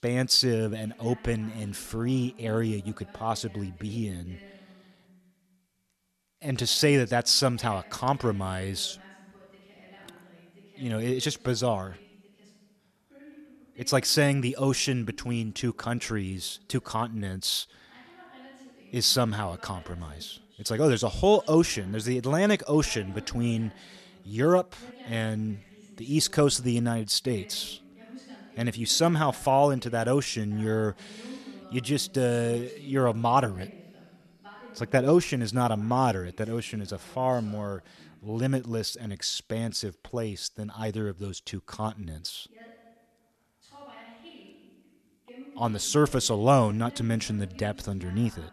and open and free area you could possibly be in and to say that that's somehow a compromise you know it's just bizarre it's like saying the ocean between two countries two continents is somehow a compromise it's like oh there's a whole ocean there's the atlantic ocean between europe and the east coast of the united states and if you somehow fall into that ocean you're you just uh, you're a moderate it's like that ocean is not a moderate that ocean is a far more limitless and expansive place than either of those two continents on the surface alone not to mention the depth underneath